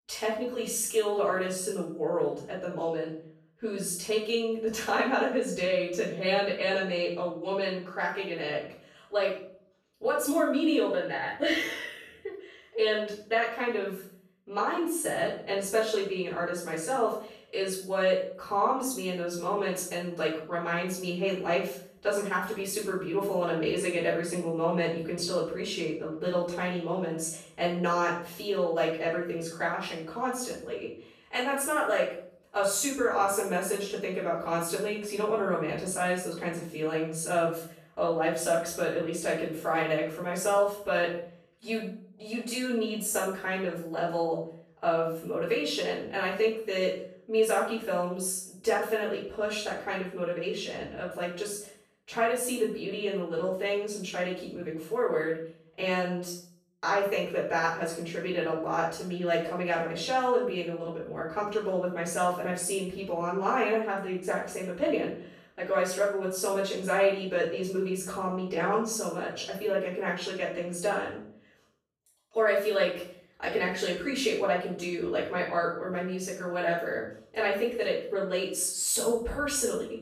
technically skilled artists in the world at the moment, who's taking the time out of his day to hand animate a woman cracking an egg. Like, what's more menial than that? and that kind of. Mindset and especially being an artist myself is what calms me in those moments and like reminds me, hey, life doesn't have to be super beautiful and amazing at every single moment. You can still appreciate the little tiny moments and not feel like everything's crashing constantly. And that's not like a super awesome message to think about constantly because you don't want to romanticize those kinds of feelings of, oh, life sucks, but at least I can fry an egg for myself. But you you do need some kind of level of motivation. And I think that Miyazaki films definitely push that kind of motivation of like just try to see the beauty in the little things and try to keep moving forward. And I think that that has contributed a lot to me like coming out of my shell and being a little bit more comfortable with myself. And I've seen people online have the exact same opinion like, oh, I struggle with so much anxiety, but these movies calm me down so much. I feel like I can actually get things done. Or I feel like I can actually appreciate what I can do, like my art or my music or whatever. And I think that it relates so personally